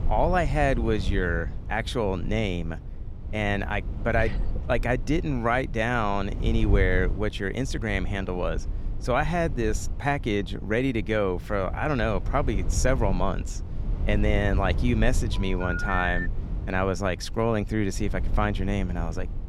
all i had was your actual name and i but i like i didn't write down anywhere what your instagram handle was so i had this package ready to go for i don't know probably several months and then like you messaged me one time and i was like scrolling through to see if i could find your name and i was like